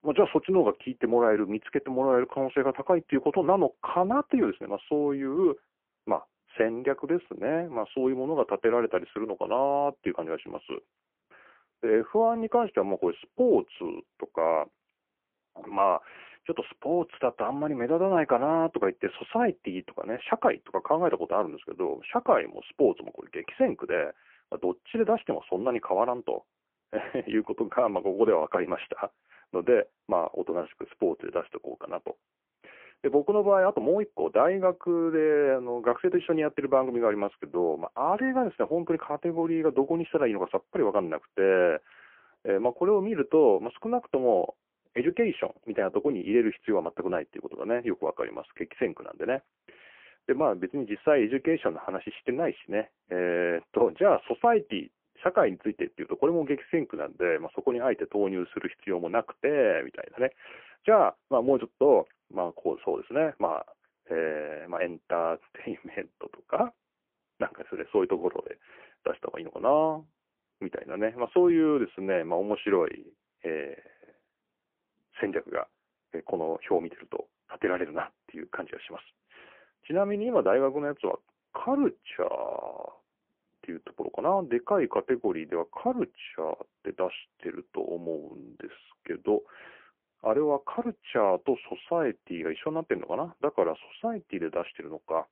まあ、じゃあそっちの方が聞いてもらえる、見つけてもらえる可能性が高いっていうことなのかなっていうですね。まあそういう、まあ、戦略ですね。まあそういうものが立てられたりするのかなっていう感じがしますで。F1 に関してはもうこれスポーツとか、まあ、ちょっとスポーツだとあんまり目立たないかなとか言って、ソサエティとかね、社会とか考えたことあるんですけど、社会もスポーツもこれ激戦区で、どっちで出してもそんなに変わらんということが、まあ、ここでは分かりました。ので、まあ、おとなしくスポーツで出しておこうかなと。で、僕の場合、あともう一個、大学で学生と一緒にやってる番組がありますけど、まあ、あれがですね、本当にカテゴリーがどこにしたらいいのかさっぱり分かんなくて、まあ、これを見ると、まあ、少なくとも、エデュケーションみたいなところに入れる必要は全くないっていうことがね、よくわかります。激戦区なんでね。で、まあ別に実際エデュケーションの話してないしね。えー、っと、じゃあソサイティ、社会についてっていうと、これも激戦区なんで、まあそこにあえて投入する必要もなくて、みたいなね。じゃあ、まあもうちょっと、まあこう、そうですね。まあ、えー、まあエンターテインメントとか、なんかですね、そういうところで出した方がいいのかなみたいなね。まあそういうですね、まあ面白い、えー戦略ががこの表を見てててるると立てられるなっていう感じがしますちなみに今大学のやつはカルチャーっていうところかなでかいカテゴリーではカルチャーって出してると思うんですけどあれはカルチャーとソサエティが一緒になってんのかなだからソサエティで出してるのか